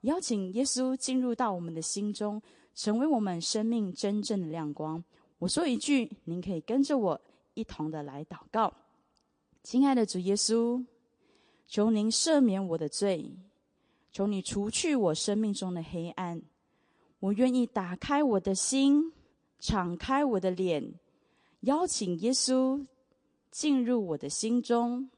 邀请耶稣进入到我们的心中，成为我们生命真正的亮光。我说一句，您可以跟着我一同的来祷告。亲爱的主耶稣，求您赦免我的罪，求你除去我生命中的黑暗。我愿意打开我的心，敞开我的脸，邀请耶稣进入我的心中